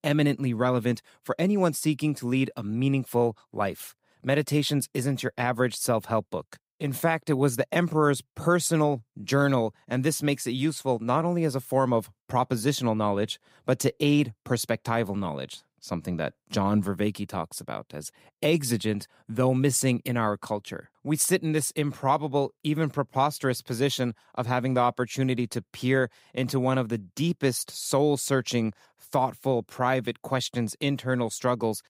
eminently relevant for anyone seeking to lead a meaningful life. Meditations isn't your average self help book. In fact, it was the emperor's personal journal, and this makes it useful not only as a form of propositional knowledge, but to aid perspectival knowledge, something that John Verveke talks about as exigent, though missing in our culture. We sit in this improbable, even preposterous position of having the opportunity to peer into one of the deepest, soul searching, thoughtful, private questions, internal struggles